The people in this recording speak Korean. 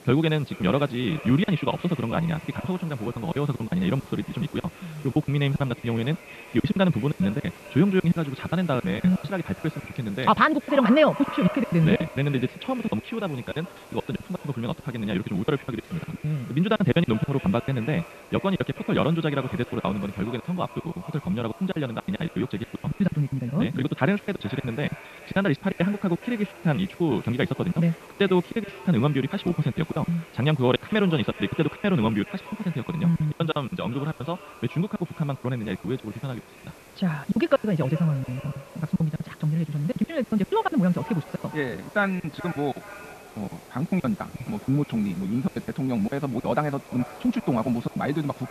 결국에는 지금 여러 가지 유리한 이슈가 없어서 그런 거 아니냐. 특히 강서구청장 보궐선거 어려워서 그런 거 아니냐. 이런 목소리들이 좀 있고요. 음. 그리고 모 국민의힘 사람 같은 경우에는 의심가는 부분은 있는데 조용조용히 해가지고 잡아낸 다음에 음. 확실하게 발표를 했으면 좋겠는데 아 반국가 세력 맞네요 보십시오 이렇게 돼야 되는데 네, 그랬는데 이제 처음부터 너무 키우다 보니까는 이거 어떤 역풍 같은 거 불면 어떡하겠느냐 이렇게 좀 우려를 표하기도 했습니다 예. 민주당은 대변인 논평으로 반박을 했는데. 여건이 이렇게 포털 여론조작이라고 대대적으로 나오는 거는 결국에는 선거 앞두고 포털 검열하고 통제하려는 거 아니냐 이렇게 의혹 제기했고요. 네, 민주당 쪽 얘기입니다, 이거. 네. 그리고 네. 또 다른 사례도 제시를했는데 네. 지난달 28일에 한국하고 키르기스탄 이 축구 경기가 있었거든요. 네. 그때도 키르기스탄 응원비율이 85%였고요. 음. 작년 9월에 카메론전 있었는데, 그때도 카메론 응원비율이 83%였거든요. 음. 이런 점 이제 언급을 하면서 왜 중국하고 북한만 거론했느냐 이렇게 우회적으로 비판하기도 했습니다. 자, 여기까지가 이제 어제 상황이에요. 지금 박순봉 기자가 쫙 정리를 해주셨는데, 김준일 에디터 이제 흘러가는 모양새 어떻게 보셨어요? 예, 일단 지금 뭐. 어, 방통위원장, 네. 뭐, 국무총리, 뭐, 윤석열 대통령, 뭐 해서, 뭐, 여당에서 지금 총출동하고, 무슨 말들도 막